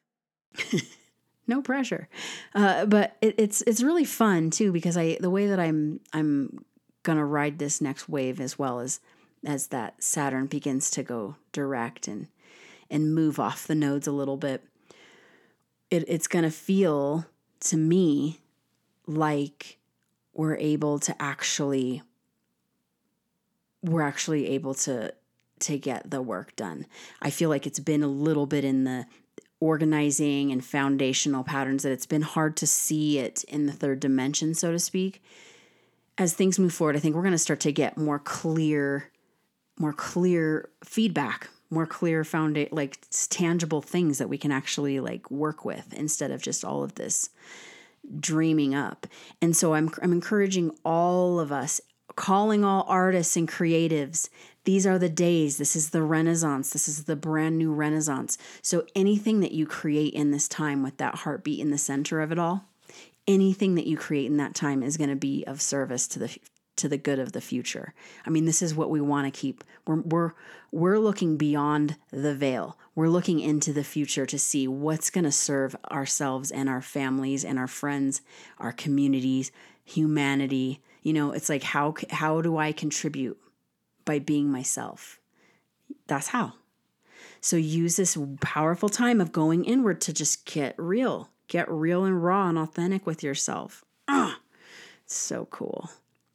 no pressure uh but it, it's it's really fun too because I the way that I'm I'm gonna ride this next wave as well as as that Saturn begins to go direct and and move off the nodes a little bit it, it's gonna feel to me like we're able to actually we're actually able to to get the work done I feel like it's been a little bit in the Organizing and foundational patterns that it's been hard to see it in the third dimension, so to speak. As things move forward, I think we're going to start to get more clear, more clear feedback, more clear found like tangible things that we can actually like work with instead of just all of this dreaming up. And so, I'm I'm encouraging all of us, calling all artists and creatives these are the days this is the renaissance this is the brand new renaissance so anything that you create in this time with that heartbeat in the center of it all anything that you create in that time is going to be of service to the to the good of the future i mean this is what we want to keep we're we're, we're looking beyond the veil we're looking into the future to see what's going to serve ourselves and our families and our friends our communities humanity you know it's like how how do i contribute by being myself. That's how. So use this powerful time of going inward to just get real, get real and raw and authentic with yourself. Uh, so cool.